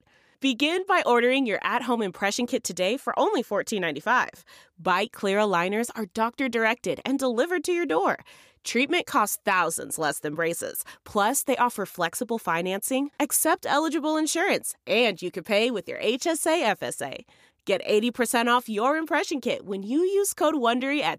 Begin by ordering your at-home impression kit today for only 14.95. BiteClear Aligners are doctor directed and delivered to your door. Treatment costs thousands less than braces, plus they offer flexible financing, accept eligible insurance, and you can pay with your HSA/FSA. Get 80% off your impression kit when you use code WONDERY at